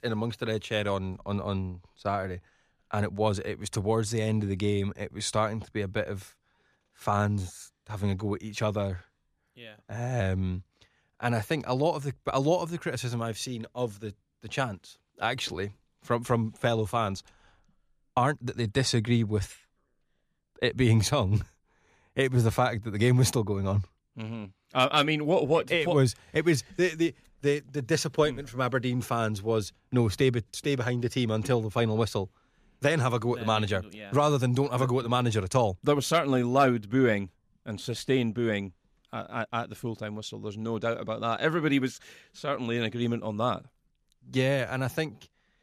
in amongst the chair on, on on Saturday and it was it was towards the end of the game it was starting to be a bit of fans having a go at each other yeah um and i think a lot of the a lot of the criticism i've seen of the the chant actually from from fellow fans aren't that they disagree with it being sung it was the fact that the game was still going on i mm-hmm. uh, i mean what what it what, was it was the the the the disappointment from Aberdeen fans was no stay be- stay behind the team until the final whistle, then have a go then at the manager go, yeah. rather than don't have a go at the manager at all. There was certainly loud booing and sustained booing at, at, at the full time whistle. There's no doubt about that. Everybody was certainly in agreement on that. Yeah, and I think